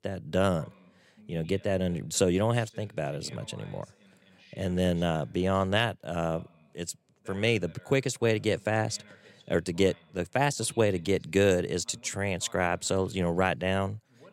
that done. You know, get that under, so you don't have to think about it as much anymore. And then uh, beyond that, uh, it's for me, the quickest way to get fast or to get the fastest way to get good is to transcribe. So, you know, write down.